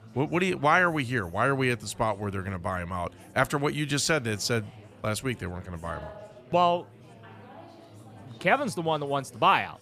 What, what do you? Why are we here? Why are we at the spot where they're going to buy him out after what you just said? That said last week, they weren't going to buy him out. Well, Kevin's the one that wants to buy